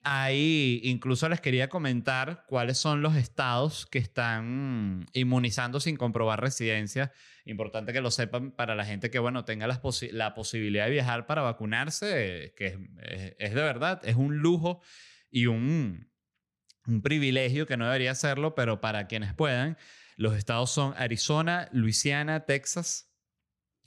ahí incluso les quería comentar cuáles son los estados que están inmunizando sin comprobar residencia. Importante que lo sepan para la gente que, bueno, tenga las posi- la posibilidad de viajar para vacunarse, que es, es, es de verdad, es un lujo y un, un privilegio que no debería hacerlo, pero para quienes puedan, los estados son Arizona, Luisiana, Texas.